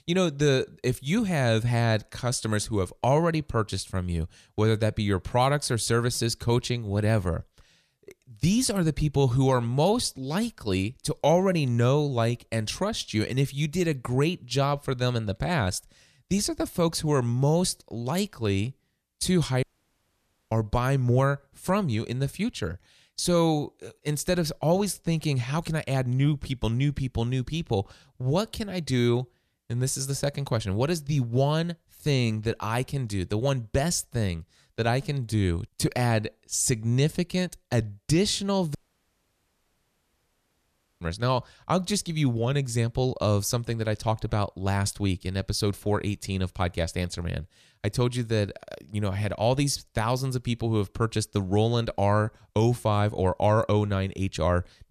You know, the, if you have had customers who have already purchased from you, whether that be your products or services, coaching, whatever. These are the people who are most likely to already know, like, and trust you. And if you did a great job for them in the past, these are the folks who are most likely to hire or buy more from you in the future. So instead of always thinking, how can I add new people, new people, new people? What can I do? And this is the second question What is the one? Thing that I can do, the one best thing that I can do to add significant additional value customers. Now I'll just give you one example of something that I talked about last week in episode 418 of Podcast Answer Man. I told you that you know I had all these thousands of people who have purchased the Roland R05 or R09HR